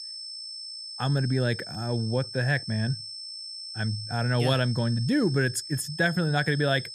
I'm gonna be like, uh, "What the heck, man? I'm I don't know yep. what I'm going to do." But it's it's definitely not gonna be like